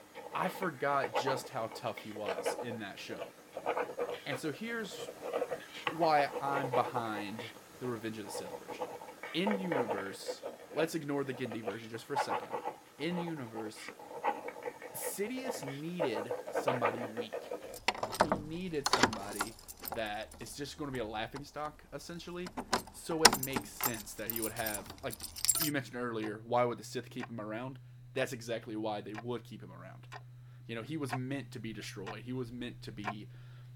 I forgot just how tough he was in that show. And so here's why I'm behind the Revenge of the Sith version. In universe, let's ignore the Gindy version just for a second. In universe, Sidious needed somebody weak. He needed somebody that is just going to be a laughingstock, essentially. So it makes sense that he would have, like you mentioned earlier, why would the Sith keep him around? That's exactly why they would keep him around. You know, he was meant to be destroyed, he was meant to be